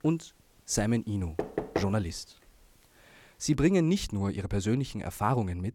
und Simon Ino, Journalist. Sie bringen nicht nur ihre persönlichen Erfahrungen